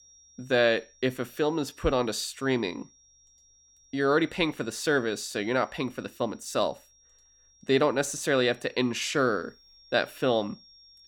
that if a film is put onto streaming, you're already paying for the service, so you're not paying for the film itself. They don't necessarily have to ensure that film